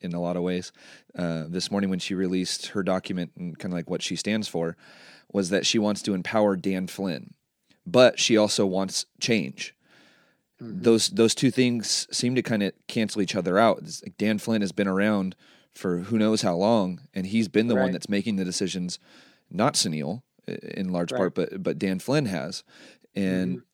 in a lot of ways uh, this morning when she released her document and kind of like what she stands for was that she wants to empower Dan Flynn but she also wants change mm-hmm. those those two things seem to kind of cancel each other out like Dan Flynn has been around for who knows how long and he's been the right. one that's making the decisions not Sunil in large right. part but but Dan Flynn has and